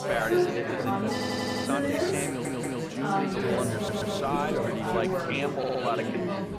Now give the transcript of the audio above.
Barrett? Is it is it Asante Samuel Jr.? He's a little undersized, or do you like Campbell out of